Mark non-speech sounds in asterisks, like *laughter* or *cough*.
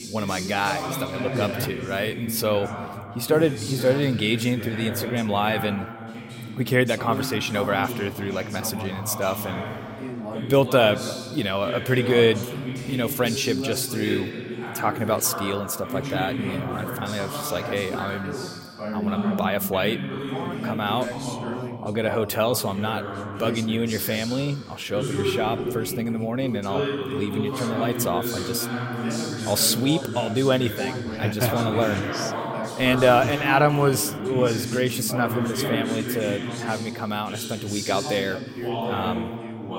one of my guys that I look yeah. up to, right?" And so yeah. he started he started engaging through the Instagram Live, and we carried that conversation over after through like messaging and stuff, and built a you know a pretty good you know friendship just through. Talking about steel and stuff like that, and you know i finally I was just like hey i'm I want to buy a flight i'm gonna come out I'll get a hotel, so I'm not bugging you and your family. I'll show up at your mm-hmm. shop first thing in the morning, and I'll leave when you turn the lights off i just i'll sweep i'll do anything I just want to *laughs* nice. learn and uh and adam was was gracious enough him and his family to have me come out, and I spent a week out there um